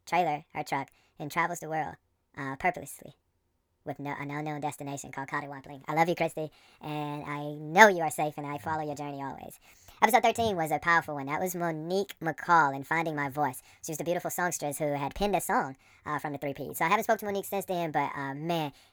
trailer, her truck. And travels the world uh, purposely with no an unknown destination called Cotton I love you, Christy, and I know you are safe and I follow your journey always. Episode 13 was a powerful one. That was Monique McCall and Finding My Voice. She was the beautiful songstress who had penned a song uh, from the three P's. So I haven't spoken to Monique since then, but uh, man.